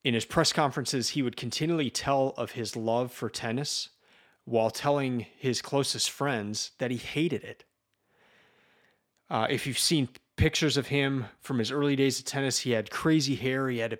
In his press conferences, he would continually tell of his love for tennis while telling his closest friends that he hated it. Uh, if you've seen pictures of him from his early days of tennis, he had crazy hair, he had a